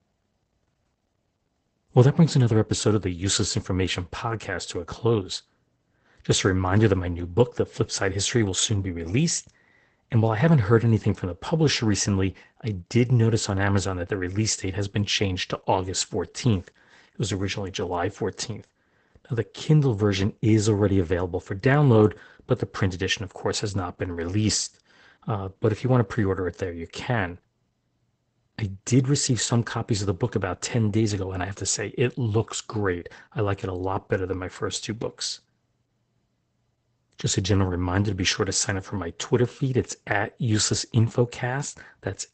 Well that brings another episode of the Useless Information Podcast to a close. Just a reminder that my new book, The Flipside History, will soon be released. And while I haven't heard anything from the publisher recently, I did notice on Amazon that the release date has been changed to August 14th. It was originally July 14th. Now, the Kindle version is already available for download, but the print edition, of course, has not been released. Uh, but if you want to pre-order it there, you can. I did receive some copies of the book about 10 days ago, and I have to say, it looks great. I like it a lot better than my first two books. Just a general reminder to be sure to sign up for my Twitter feed. It's at uselessinfocast. That's